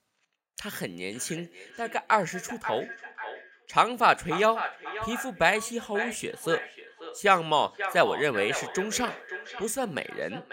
。他很年轻，大概二十出头。长发垂腰，皮肤白皙毫无血色，相貌在我认为是中上，不算美人